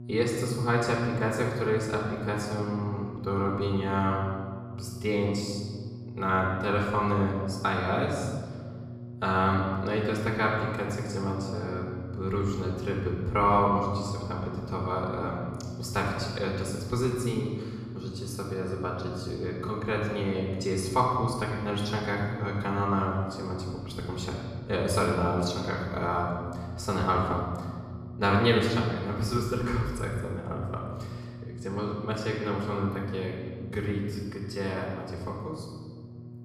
Jest to, słuchajcie, aplikacja, która jest aplikacją do robienia zdjęć na telefony z iOS. Um, no, i to jest taka aplikacja, gdzie macie różne tryby Pro, możecie sobie tam edytować, um, ustawić um, czas ekspozycji, możecie sobie zobaczyć um, konkretnie, gdzie jest fokus, tak jak na rozstrzękach um, Canon, gdzie macie po prostu taką si- Sorry, na rozstrzękach um, Sony Alpha. Nawet nie lustrzankach, nawet lusterkowca Alfa, gdzie macie jakby nałożony taki grid, gdzie macie fokus.